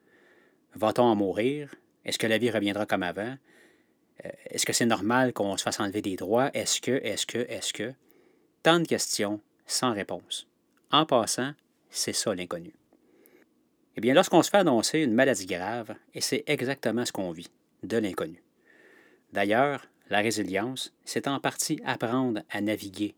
Va-t-on en mourir Est-ce que la vie reviendra comme avant Est-ce que c'est normal qu'on se fasse enlever des droits Est-ce que, est-ce que, est-ce que Tant de questions sans réponse. En passant, c'est ça l'inconnu. Eh bien, lorsqu'on se fait annoncer une maladie grave, et c'est exactement ce qu'on vit, de l'inconnu. D'ailleurs, la résilience, c'est en partie apprendre à naviguer